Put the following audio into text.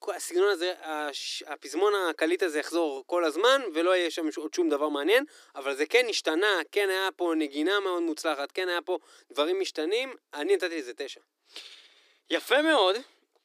הסגנון הזה, הפזמון הקליט הזה יחזור כל הזמן, ולא יהיה שם עוד שום דבר מעניין, אבל זה כן השתנה, כן היה פה נגינה מאוד מוצלחת, כן היה פה דברים משתנים, אני נתתי לזה תשע. יפה מאוד.